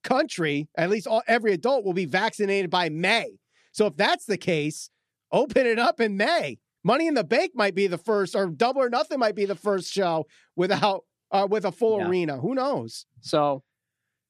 Country, at least all, every adult will be vaccinated by May. So, if that's the case, open it up in May. Money in the bank might be the first, or double or nothing might be the first show without uh, with a full yeah. arena. Who knows? So,